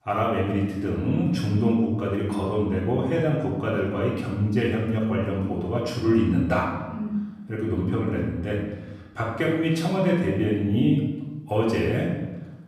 아랍에미리트 등 중동 국가들이 거론되고 해당 국가들과의 경제협력 관련 보도가 줄을 잇는다. 음. 이렇게 논평을 냈는데 박경미 청와대 대변인이 어제